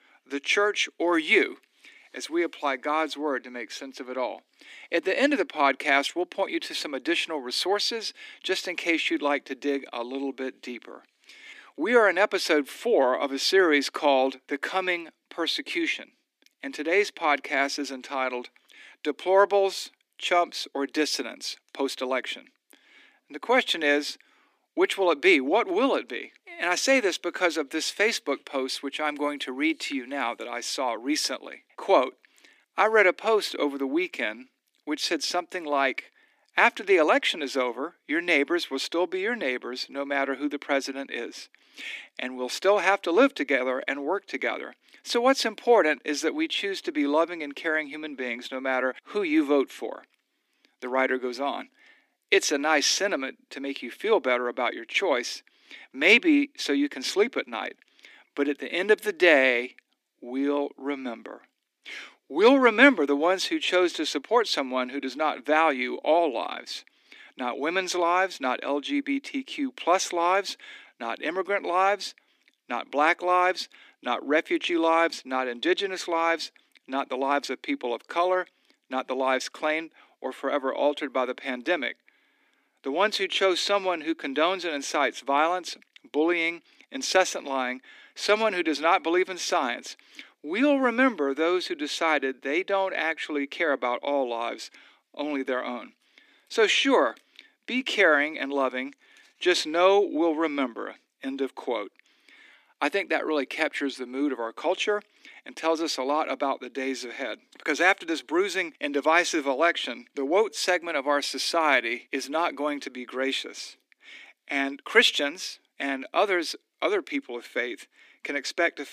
the church, or you as we apply God's Word to make sense of it all. At the end of the podcast, we'll point you to some additional resources just in case you'd like to dig a little bit deeper. We are in episode four of a series called The Coming Persecution, and today's podcast is entitled Deplorables. Chumps or dissonance post election. The question is, which will it be? What will it be? And I say this because of this Facebook post which I'm going to read to you now that I saw recently. Quote I read a post over the weekend which said something like After the election is over, your neighbors will still be your neighbors, no matter who the president is, and we'll still have to live together and work together. So what's important is that we choose to be loving and caring human beings no matter who you vote for. The writer goes on, It's a nice sentiment to make you feel better about your choice, maybe so you can sleep at night, but at the end of the day, we'll remember. We'll remember the ones who chose to support someone who does not value all lives. Not women's lives, not LGBTQ plus lives, not immigrant lives, not black lives. Not refugee lives, not indigenous lives, not the lives of people of color, not the lives claimed or forever altered by the pandemic. The ones who chose someone who condones and incites violence, bullying, incessant lying, someone who does not believe in science, we'll remember those who decided they don't actually care about all lives, only their own. So, sure, be caring and loving, just know we'll remember. End of quote. I think that really captures the mood of our culture and tells us a lot about the days ahead. Because after this bruising and divisive election, the woke segment of our society is not going to be gracious. And Christians and others, other people of faith can expect to